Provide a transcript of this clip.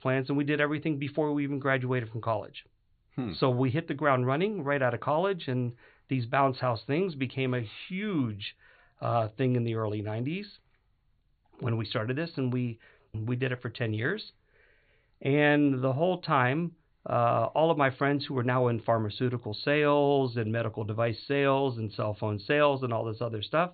plans and we did everything before we even graduated from college. Hmm. So we hit the ground running right out of college, and these bounce house things became a huge uh, thing in the early 90s when we started this, and we. We did it for ten years, and the whole time, uh, all of my friends who were now in pharmaceutical sales and medical device sales and cell phone sales and all this other stuff,